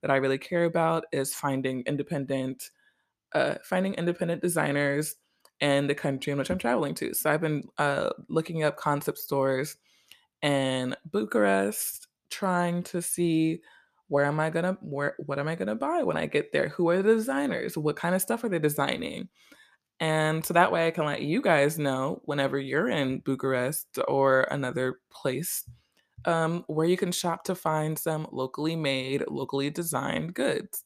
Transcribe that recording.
that I really care about is finding independent uh, finding independent designers in the country in which i'm traveling to so i've been uh, looking up concept stores in bucharest trying to see where am i gonna where what am i gonna buy when i get there who are the designers what kind of stuff are they designing and so that way i can let you guys know whenever you're in bucharest or another place um, where you can shop to find some locally made locally designed goods